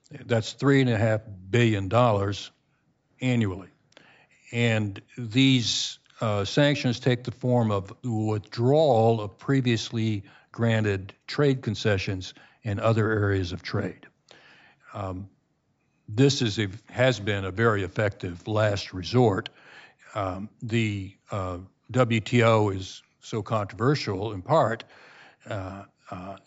That's $3.5 billion annually. And these uh, sanctions take the form of withdrawal of previously granted trade concessions in other areas of trade. Um, this is a, has been a very effective last resort. Um, the uh, WTO is so controversial, in part, uh,